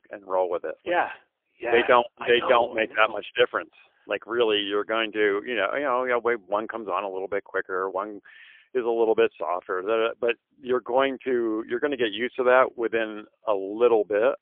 and roll with it. Like, yeah, yeah. They don't they know, don't make that much difference. Like really, you're going to you know you know yeah. One comes on a little bit quicker. One is a little bit softer but you're going to you're going to get used to that within a little bit